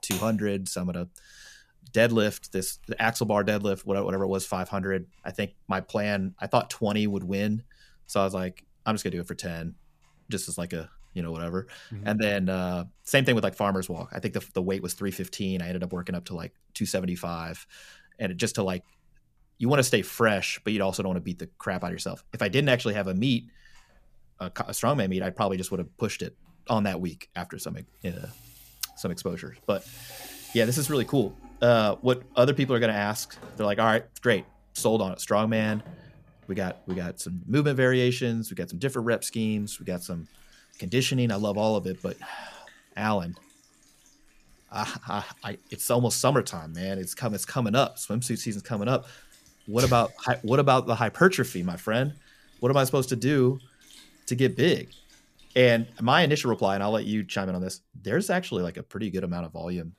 200s so i'm gonna deadlift this the axle bar deadlift whatever it was 500 i think my plan i thought 20 would win so i was like i'm just gonna do it for 10 just as like a you know whatever mm-hmm. and then uh same thing with like farmer's walk i think the, the weight was 315 i ended up working up to like 275 and it just to like you want to stay fresh but you also don't want to beat the crap out of yourself if i didn't actually have a meet a, a strongman meet, I probably just would have pushed it on that week after some uh, some exposure. But yeah, this is really cool. Uh, what other people are going to ask? They're like, "All right, great, sold on it." Strongman. We got we got some movement variations. We got some different rep schemes. We got some conditioning. I love all of it. But Alan, I, I, I, it's almost summertime, man. It's coming. It's coming up. Swimsuit season's coming up. What about hi, what about the hypertrophy, my friend? What am I supposed to do? To get big. And my initial reply, and I'll let you chime in on this, there's actually like a pretty good amount of volume